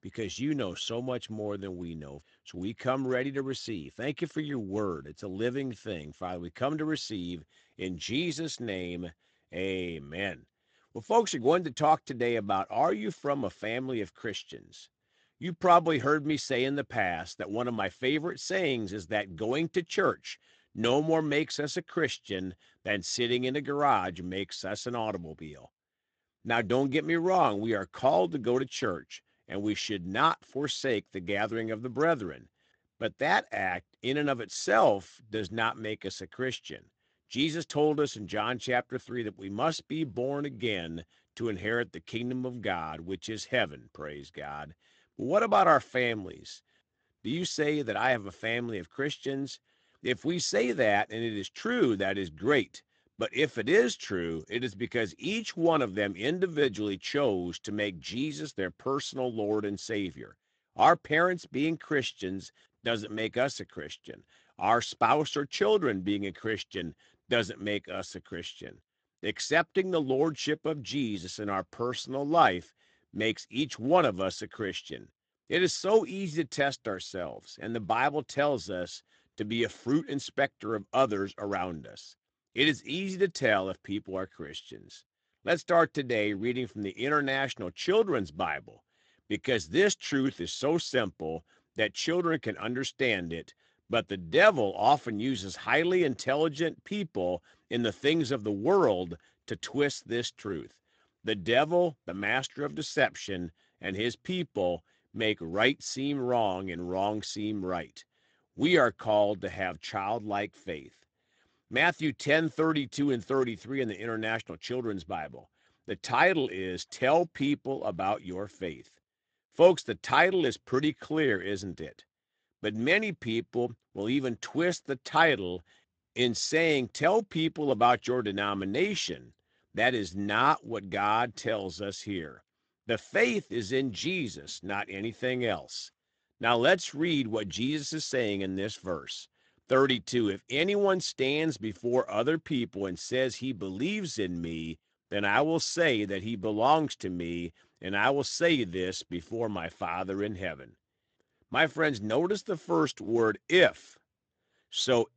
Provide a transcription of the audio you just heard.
Because you know so much more than we know, so we come ready to receive. Thank you for your Word; it's a living thing, Father. We come to receive in Jesus' name, Amen. Well, folks, we're going to talk today about: Are you from a family of Christians? You probably heard me say in the past that one of my favorite sayings is that going to church no more makes us a Christian than sitting in a garage makes us an automobile. Now, don't get me wrong; we are called to go to church. And we should not forsake the gathering of the brethren. But that act in and of itself does not make us a Christian. Jesus told us in John chapter 3 that we must be born again to inherit the kingdom of God, which is heaven, praise God. But what about our families? Do you say that I have a family of Christians? If we say that and it is true, that is great. But if it is true, it is because each one of them individually chose to make Jesus their personal Lord and Savior. Our parents being Christians doesn't make us a Christian. Our spouse or children being a Christian doesn't make us a Christian. Accepting the Lordship of Jesus in our personal life makes each one of us a Christian. It is so easy to test ourselves, and the Bible tells us to be a fruit inspector of others around us. It is easy to tell if people are Christians. Let's start today reading from the International Children's Bible because this truth is so simple that children can understand it. But the devil often uses highly intelligent people in the things of the world to twist this truth. The devil, the master of deception, and his people make right seem wrong and wrong seem right. We are called to have childlike faith. Matthew 10, 32, and 33 in the International Children's Bible. The title is Tell People About Your Faith. Folks, the title is pretty clear, isn't it? But many people will even twist the title in saying, Tell people about your denomination. That is not what God tells us here. The faith is in Jesus, not anything else. Now let's read what Jesus is saying in this verse. 32. If anyone stands before other people and says he believes in me, then I will say that he belongs to me and I will say this before my Father in heaven. My friends, notice the first word, if. So